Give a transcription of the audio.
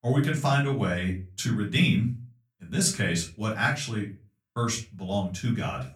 Or we can find a way to redeem. In this case, what actually first belonged to God.